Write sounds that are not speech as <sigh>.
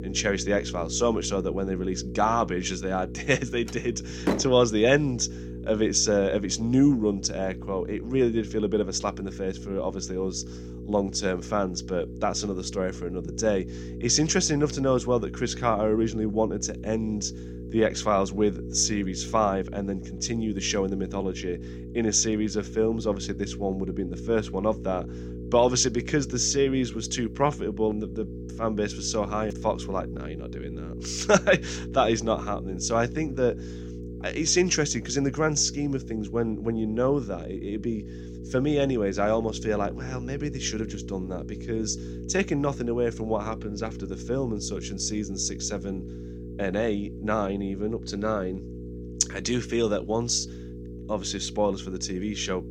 and cherish the X Files so much so that when they released garbage as they did as they did towards the end of its uh, of its new run to air quote, it really did feel a bit of a slap in the face for obviously us long-term fans but that's another story for another day. It's interesting enough to know as well that Chris Carter originally wanted to end The X-Files with series 5 and then continue the show in the mythology in a series of films. Obviously this one would have been the first one of that. But obviously because the series was too profitable and the, the fan base was so high, Fox were like, "No, nah, you're not doing that. <laughs> that is not happening." So I think that it's interesting because in the grand scheme of things when when you know that it'd be for me anyways i almost feel like well maybe they should have just done that because taking nothing away from what happens after the film and such in season 6 7 and 8 9 even up to 9 i do feel that once obviously spoilers for the tv show